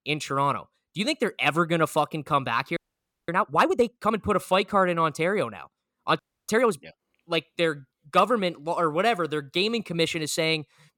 in Toronto. Do you think they're ever going to fucking come back here now? Why would they come and put a fight card in Ontario now? Ontario is yeah. like their government or whatever, their gaming commission is saying